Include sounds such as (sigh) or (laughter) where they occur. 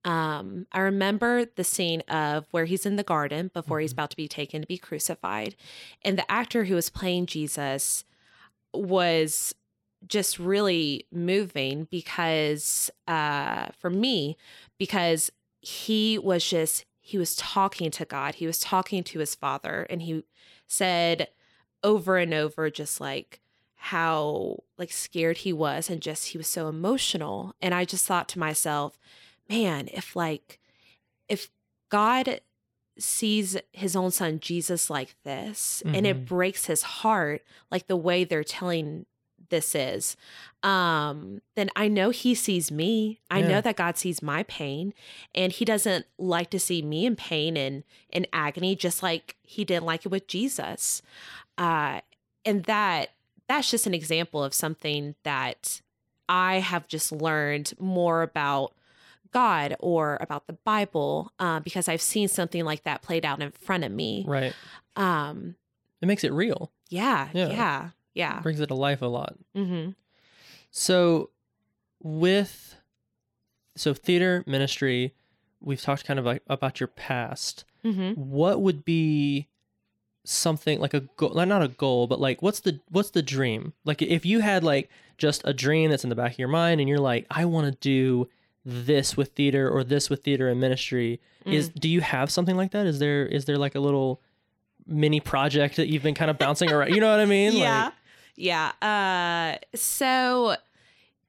um, I remember the scene of where he's in the garden before mm-hmm. he's about to be taken to be crucified and the actor who was playing Jesus was just really moving because uh for me because he was just he was talking to God, he was talking to his father and he said over and over just like how like scared he was and just he was so emotional and I just thought to myself Man, if like if God sees his own son Jesus like this mm-hmm. and it breaks his heart like the way they're telling this is um then I know he sees me. I yeah. know that God sees my pain and he doesn't like to see me in pain and in agony just like he didn't like it with Jesus. Uh and that that's just an example of something that I have just learned more about God or about the Bible, uh, because I've seen something like that played out in front of me. Right. Um, it makes it real. Yeah. Yeah. Yeah. yeah. It brings it to life a lot. Mm-hmm. So, with so theater ministry, we've talked kind of like about your past. Mm-hmm. What would be something like a goal? Not a goal, but like what's the what's the dream? Like if you had like just a dream that's in the back of your mind, and you're like, I want to do this with theater or this with theater and ministry mm. is do you have something like that is there is there like a little mini project that you've been kind of bouncing around (laughs) you know what i mean yeah like, yeah uh, so